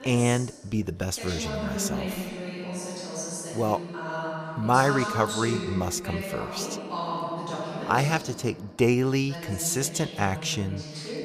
and be the best version of myself? Well, my recovery must come first. I have to take daily consistent action